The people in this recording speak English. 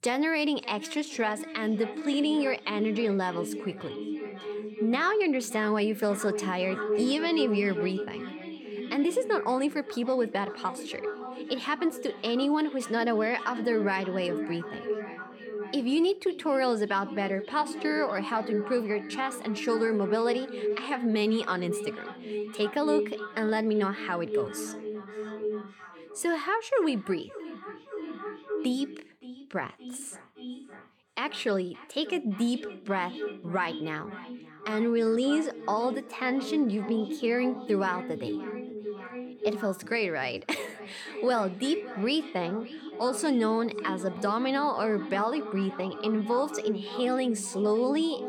generating extra stress and depleting your energy levels quickly. Now you understand why you feel so tired even if you're breathing. And this is not only for people with bad posture, it happens to anyone who is not aware of the right way of breathing. If you need tutorials about better posture or how to improve your chest and shoulder mobility, I have many on Instagram. Take a look and let me know how it goes. So, how should we breathe? Deep breaths. Actually, take a deep breath right now and release all the tension you've been carrying throughout the day. It feels great, right? Well, deep breathing, also known as abdominal or belly breathing, involves inhaling slowly